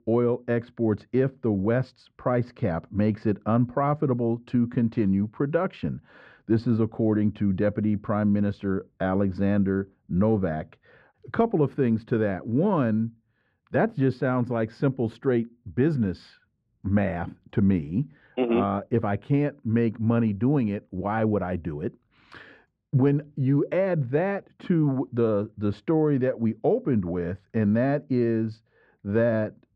oil exports if the West's price cap makes it unprofitable to continue production. This is according to Deputy Prime Minister Alexander Novak. A couple of things to that. One that just sounds like simple, straight business math to me. Mm-hmm. Uh, if i can't make money doing it, why would i do it? when you add that to the, the story that we opened with, and that is that